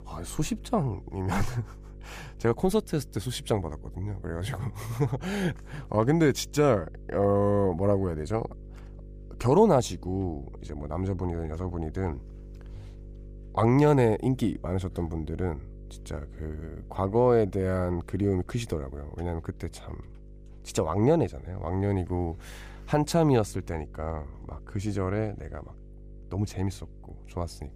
아, 수십 장이면. 은 제가 콘서트 했을 때 수십 장 받았거든요. 그래가지고 아 근데 진짜 어 뭐라고 해야 되죠? 결혼하시고 이제 뭐 남자분이든 여자분이든 왕년에 인기 많으셨던 분들은 진짜 그 과거에 대한 그리움이 크시더라고요. 왜냐면 그때 참 진짜 왕년이잖아요. 왕년이고 한참이었을 때니까 막그 시절에 내가 막 너무 재밌었고